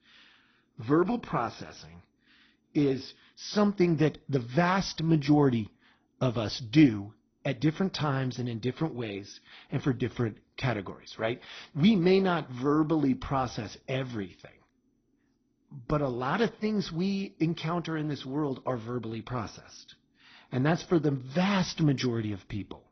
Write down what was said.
Verbal processing is something that the vast majority of us do at different times and in different ways and for different categories, right? We may not verbally process everything, but a lot of things we encounter in this world are verbally processed. And that's for the vast majority of people,